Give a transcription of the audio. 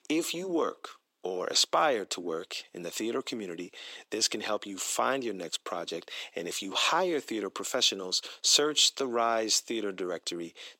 If you work, or aspire to work in the theater community, this can help you find your next project. And if you hire theater professionals, search the Rise Theater directory